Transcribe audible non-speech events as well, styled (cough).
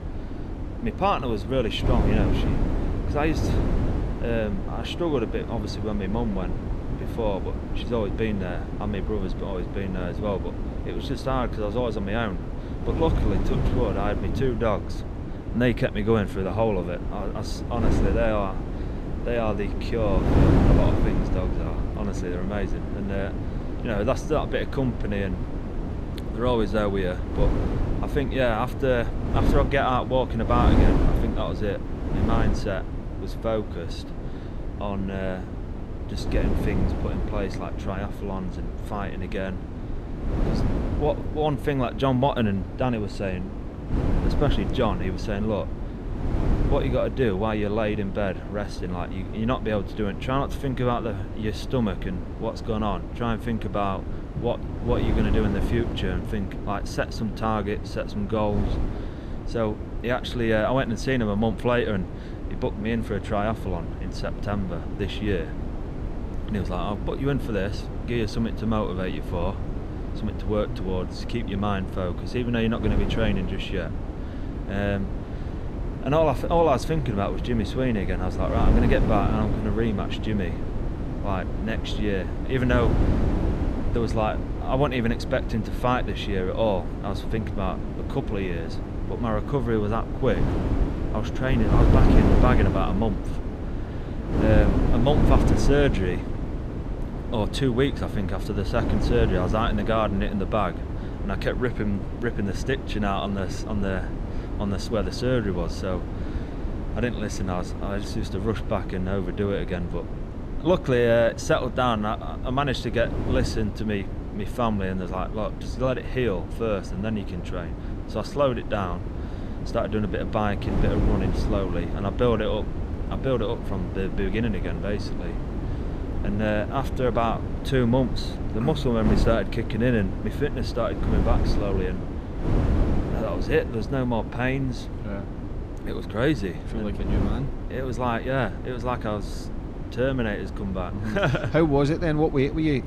my partner was really strong, you know. She, because i used, um I struggled a bit, obviously when my mum went before, but she's always been there, and my brothers but always been there as well. But it was just hard because I was always on my own. But luckily, touch wood, I had me two dogs, and they kept me going through the whole of it. I, I, honestly, they are, they are the cure for a lot of things. Yeah. Dogs are, honestly, they're amazing, and. Uh, you know that's that bit of company, and they're always there with you. But I think, yeah, after after I get out walking about again, I think that was it. My mindset was focused on uh, just getting things put in place, like triathlons and fighting again. Because what one thing like John Watton and Danny were saying, especially John, he was saying, look what you got to do while you're laid in bed, resting, like you're you not be able to do it. Try not to think about the, your stomach and what's going on. Try and think about what what you're going to do in the future and think like set some targets, set some goals. So he actually, uh, I went and seen him a month later and he booked me in for a triathlon in September this year. And he was like, I'll book you in for this, give you something to motivate you for, something to work towards, keep your mind focused, even though you're not going to be training just yet. Um, and all I th- all I was thinking about was Jimmy Sweeney again. I was like, right, I'm going to get back and I'm going to rematch Jimmy, like next year. Even though there was like I wasn't even expecting to fight this year at all. I was thinking about a couple of years. But my recovery was that quick. I was training. I was back in the bag in about a month. Um, a month after surgery, or two weeks, I think, after the second surgery, I was out in the garden hitting the bag, and I kept ripping ripping the stitching out on the on the. On the where the surgery was, so I didn't listen. I was I just used to rush back and overdo it again. But luckily, uh, it settled down. I, I managed to get listen to me me family, and there's like, look, just let it heal first, and then you can train. So I slowed it down, started doing a bit of biking, bit of running slowly, and I build it up. I build it up from the beginning again, basically. Mm-hmm. And uh, after about two months, the muscle (clears throat) memory started kicking in, and my fitness started coming back slowly. And that was it. There's no more pains. Yeah. It was crazy. I feel and like a new man. It was like, yeah, it was like I was Terminator's come back. Mm-hmm. (laughs) How was it then? What weight were you